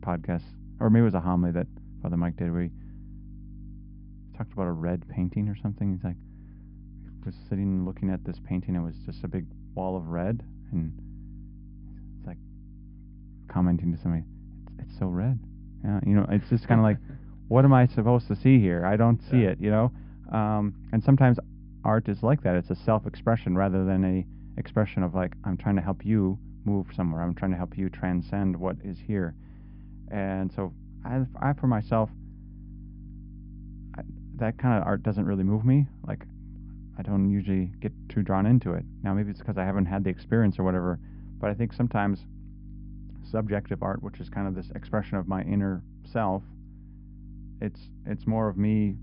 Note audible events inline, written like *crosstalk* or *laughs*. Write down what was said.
podcast, or maybe it was a homily that Father Mike did, where he talked about a red painting or something. He's like I was sitting looking at this painting, it was just a big wall of red. And it's like commenting to somebody it's it's so red yeah you know it's just kind of *laughs* like what am I supposed to see here I don't see yeah. it you know um and sometimes art is like that it's a self-expression rather than a expression of like I'm trying to help you move somewhere I'm trying to help you transcend what is here and so I, I for myself I, that kind of art doesn't really move me like I don't usually get too drawn into it. Now, maybe it's because I haven't had the experience or whatever, but I think sometimes subjective art, which is kind of this expression of my inner self, it's, it's more of me